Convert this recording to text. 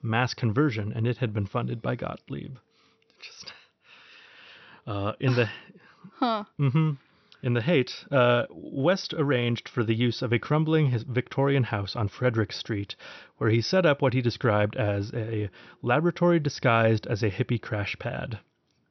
Mass Conversion, and it had been funded by Gottlieb. Just uh, in the. Huh. Mm hmm. In the hate, uh, West arranged for the use of a crumbling Victorian house on Frederick Street, where he set up what he described as a laboratory disguised as a hippie crash pad.